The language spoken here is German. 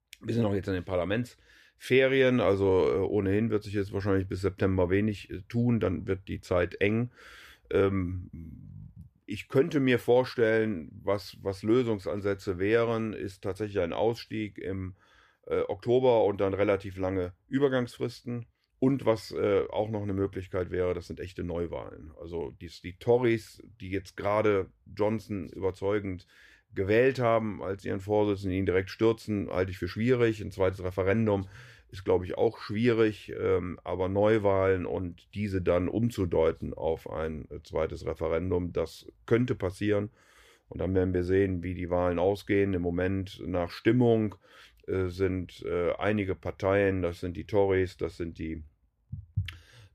Wir sind auch jetzt in den Parlamentsferien. Also ohnehin wird sich jetzt wahrscheinlich bis September wenig tun. Dann wird die Zeit eng. Ich könnte mir vorstellen, was, was Lösungsansätze wären, ist tatsächlich ein Ausstieg im äh, Oktober und dann relativ lange Übergangsfristen. Und was äh, auch noch eine Möglichkeit wäre, das sind echte Neuwahlen. Also die, die Tories, die jetzt gerade Johnson überzeugend gewählt haben, als ihren Vorsitzenden die ihn direkt stürzen, halte ich für schwierig, ein zweites Referendum. Ist, glaube ich, auch schwierig, ähm, aber Neuwahlen und diese dann umzudeuten auf ein zweites Referendum, das könnte passieren. Und dann werden wir sehen, wie die Wahlen ausgehen. Im Moment nach Stimmung äh, sind äh, einige Parteien, das sind die Tories, das sind die,